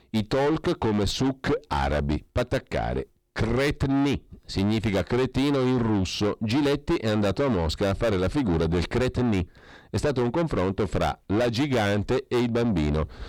I talk come suc arabi, pataccare, cretni. Significa cretino in russo. Giletti è andato a Mosca a fare la figura del cretni. È stato un confronto fra la gigante e il bambino.